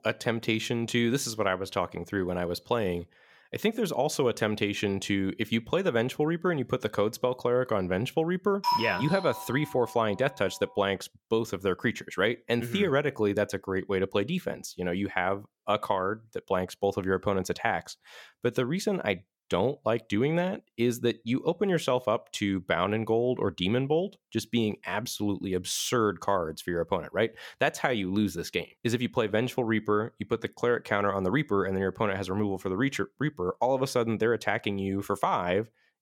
a temptation to, this is what i was talking through when i was playing, i think there's also a temptation to if you play the vengeful reaper and you put the code spell cleric on vengeful reaper yeah. you have a 3-4 flying death touch that blanks both of their creatures right and mm-hmm. theoretically that's a great way to play defense you know you have a card that blanks both of your opponent's attacks but the reason i don't like doing that is that you open yourself up to bound in gold or demon bold, just being absolutely absurd cards for your opponent, right? That's how you lose this game is if you play vengeful Reaper, you put the cleric counter on the Reaper, and then your opponent has removal for the reacher- Reaper, all of a sudden, they're attacking you for five,